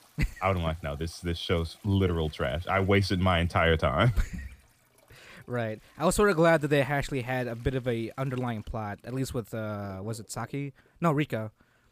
I would have been like no. This this shows literal trash. I wasted my entire time. right. I was sort of glad that they actually had a bit of a underlying plot. At least with uh, was it Saki? No, Rika.